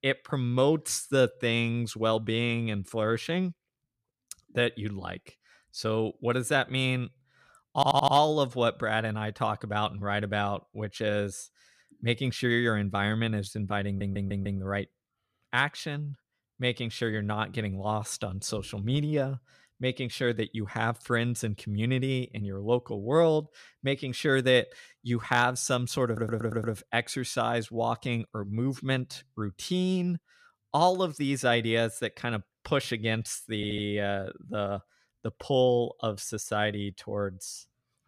it promotes the things well-being and flourishing that you like. So, what does that mean all of what Brad and I talk about and write about, which is making sure your environment is inviting the right action, making sure you're not getting lost on social media, making sure that you have friends and community in your local world, making sure that you have some sort of exercise, walking, or movement routine, all of these ideas that kind of push against the, uh, the, the pull of society towards